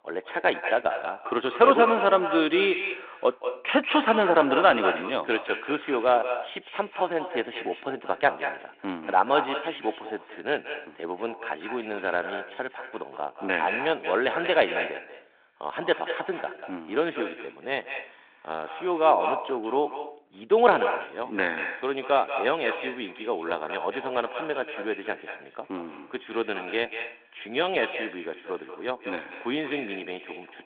원래 차가 있다가 그렇죠 새로 대부... 사는 사람들이 어, 최초 사는 사람들은 아니거든요 그렇죠 그 수요가 13%에서 15%밖에 안 됩니다 음. 그러니까 나머지 85%는 음. 대부분 가지고 있는 사람이 차를 바꾸던가 네. 아니면 원래 한 대가 있는데 어, 한대더 사든가 음. 이런 수요이기 때문에 어, 수요가 어느 쪽으로 이동을 하는 거예요. 네. 그러니까 대형 SUV 인기가 올라가면 어디선가는 판매가 줄어야 되지 않겠습니까? 음. 그 줄어드는 게 중형 SUV가 줄어들고요. 구인승 네. 미니밴이 조금